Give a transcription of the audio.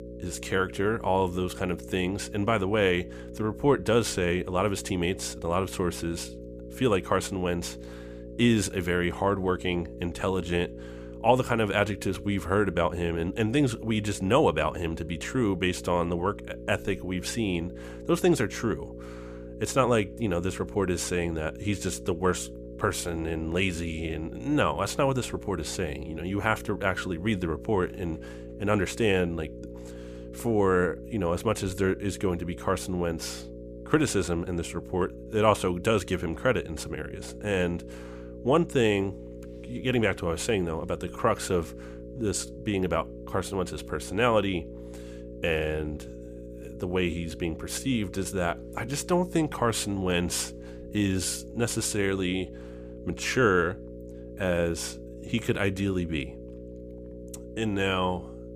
his character, all of those kind of things. And by the way, the report does say a lot of his teammates and a lot of sources feel like Carson Wentz is a very hardworking, intelligent, all the kind of adjectives we've heard about him and, and things we just know about him to be true based on the work ethic we've seen, those things are true. It's not like, you know, this report is saying that he's just the worst. Person and lazy and no, that's not what this report is saying. You know, you have to actually read the report and and understand. Like, for you know, as much as there is going to be Carson Wentz criticism in this report, it also does give him credit in some areas. And one thing, getting back to what I was saying though about the crux of this being about Carson Wentz's personality and the way he's being perceived is that I just don't think Carson Wentz is necessarily mature as he could ideally be. And now,